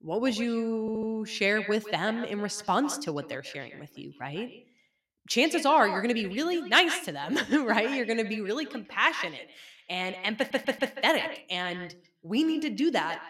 What would you share with them in response to what they're sharing with you? Right. Chances are you're going to be really nice to them, right? You're going to be really compassionate and empathetic. And we need to do that